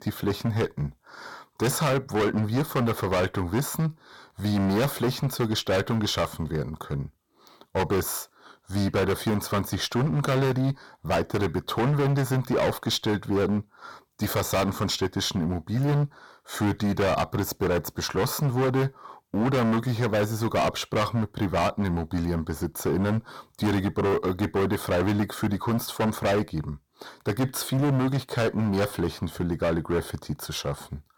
hätten. Deshalb wollten wir von der Verwaltung wissen, wie mehr Flächen zur Gestaltung geschaffen werden können. Ob es wie bei der 24-Stunden-Galerie, weitere Betonwände sind, die aufgestellt werden, die Fassaden von städtischen Immobilien, für die der Abriss bereits beschlossen wurde oder möglicherweise sogar Absprachen mit privaten ImmobilienbesitzerInnen, die ihre Gebäude freiwillig für die Kunstform freigeben. Da gibt es viele Möglichkeiten, mehr Flächen für legale Graffiti zu schaffen.